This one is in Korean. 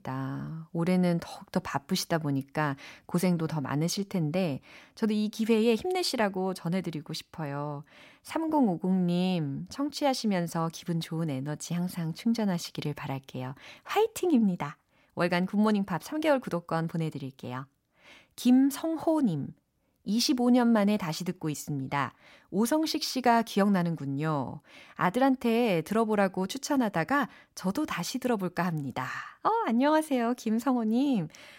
올해는 더욱더 바쁘시다 보니까 고생도 더 많으실 텐데 저도 이 기회에 힘내시라고 전해드리고 싶어요. 3050님 청취하시면서 기분 좋은 에너지 항상 충전하시기를 바랄게요. 화이팅입니다. 월간 굿모닝팝 3개월 구독권 보내드릴게요. 김성호님 25년 만에 다시 듣고 있습니다. 오성식 씨가 기억나는군요. 아들한테 들어보라고 추천하다가 저도 다시 들어볼까 합니다. 어, 안녕하세요. 김성호님.